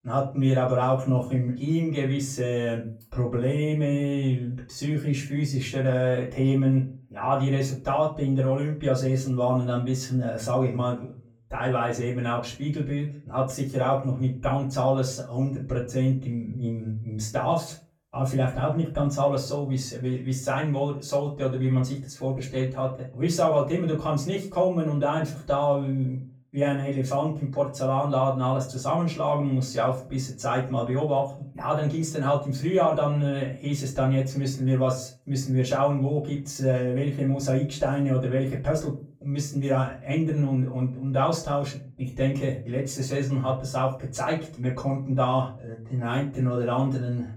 Dann hatten wir aber auch noch im Team gewisse Probleme, psychisch, physische Themen. Ja, die Resultate in der Olympiasaison waren dann ein bisschen, sage ich mal, teilweise eben auch Spiegelbild. Man hat sicher auch noch nicht ganz alles 100% im, im, im Staff. War vielleicht auch nicht ganz alles so, wie es sein wollte, sollte oder wie man sich das vorgestellt hatte. Aber ich sage halt immer: Du kannst nicht kommen und einfach da wie ein Elefant im Porzellanladen alles zusammenschlagen, muss sie auch für ein bisschen Zeit mal beobachten. Ja, dann ging es dann halt im Frühjahr, dann äh, hieß es dann, jetzt müssen wir was, müssen wir schauen, wo gibt es äh, welche Mosaiksteine oder welche puzzle müssen wir ändern und, und, und austauschen. Ich denke, die letzte Saison hat das auch gezeigt. Wir konnten da äh, den einen oder anderen